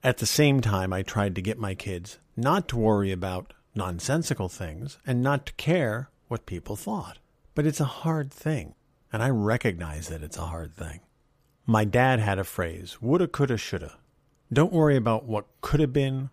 At the same time, I tried to get my kids not to worry about nonsensical things and not to care what people thought. But it's a hard thing. And I recognize that it's a hard thing. My dad had a phrase woulda, coulda, shoulda. Don't worry about what coulda been,